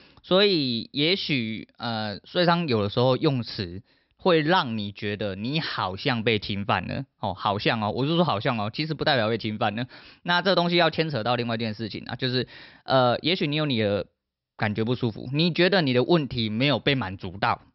。所以也许呃，虽然有的时候用词。会让你觉得你好像被侵犯了哦，好像哦，我是说好像哦，其实不代表被侵犯呢。那这东西要牵扯到另外一件事情啊，就是，呃，也许你有你的感觉不舒服，你觉得你的问题没有被满足到